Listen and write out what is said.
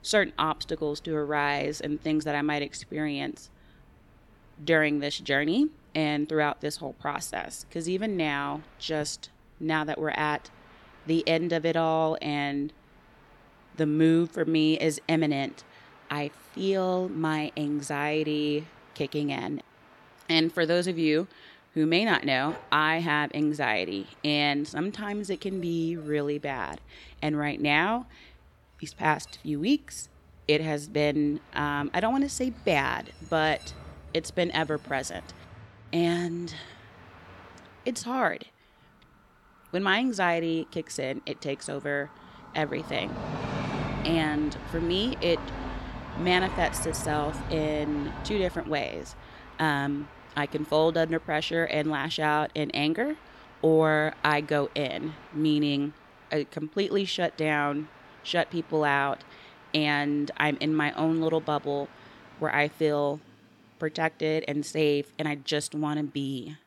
certain obstacles to arise and things that I might experience during this journey and throughout this whole process. Because even now, just now that we're at the end of it all and the move for me is imminent, I feel my anxiety kicking in. And for those of you, who may not know, I have anxiety and sometimes it can be really bad. And right now, these past few weeks, it has been, um, I don't wanna say bad, but it's been ever present. And it's hard. When my anxiety kicks in, it takes over everything. And for me, it manifests itself in two different ways. Um, I can fold under pressure and lash out in anger, or I go in, meaning I completely shut down, shut people out, and I'm in my own little bubble where I feel protected and safe, and I just wanna be